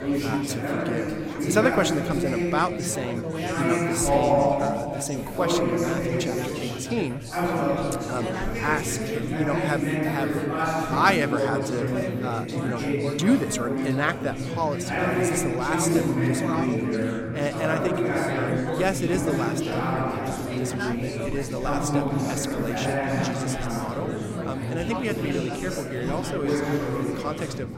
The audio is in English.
uh, to forgive this other question that comes in about the same, you know, the same, uh, the same question there in Matthew chapter eighteen. Um, ask, you know, have have I ever had to, uh, you know, do this or enact that policy? Right? Is this the last step of disagreement? And, and I think. Um, yes, it is the last step of agreement. It is disagreement. It is the last step of escalation in Jesus's model. Um, and I think we have to be really careful here. It also is, you know, in the context of,